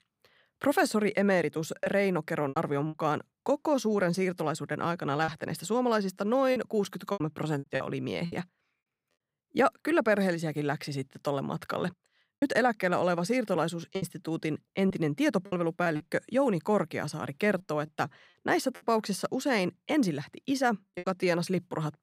Professori Emeritus Reino Keron arvion mukaan koko suuren siirtolaisuuden aikana lähteneistä suomalaisista noin 63 prosenttia oli miehiä. Ja kyllä perheellisiäkin läksi sitten tolle matkalle. Nyt eläkkeellä oleva siirtolaisuusinstituutin entinen tietopalvelupäällikkö Jouni Korkeasaari kertoo, että näissä tapauksissa usein ensin lähti isä, joka tienasi lippurahat